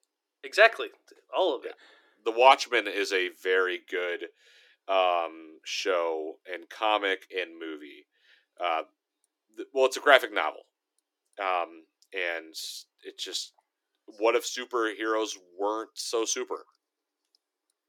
Exactly. All of yeah. it. The Watchman is a very good um, show and comic and movie. Uh, th- well, it's a graphic novel. Um, And it's just what if superheroes weren't so super?